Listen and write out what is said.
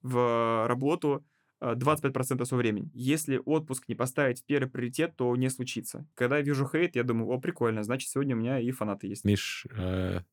в работу. 25% своего времени. Если отпуск не поставить в первый приоритет, то не случится. Когда я вижу хейт, я думаю, о, прикольно, значит, сегодня у меня и фанаты есть. Миш, э,